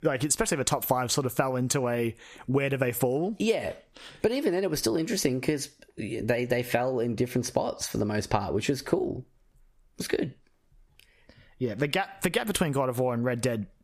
like especially the top five sort of fell into a where do they fall? Yeah, but even then, it was still interesting because they they fell in different spots for the most part, which was cool. It was good. Yeah, the gap, the gap between God of War and Red Dead